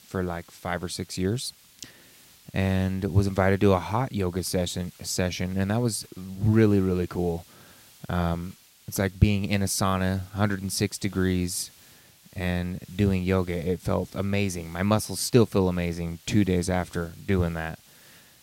for like five or six years, and was invited to a hot yoga session, session, and that was really, really cool. Um, it's like being in a sauna, 106 degrees, and doing yoga. It felt amazing. My muscles still feel amazing two days after doing that.